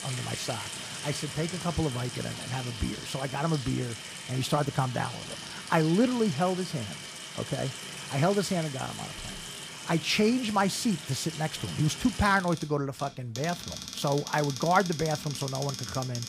under my sock. I said, take a couple of Vicodin and have a beer. So I got him a beer, and he started to calm down a little bit. I literally held his hand. Okay, I held his hand and got him on a plane. I changed my seat to sit next to him. He was too paranoid to go to the fucking bathroom, so I would guard the bathroom so no one could come in.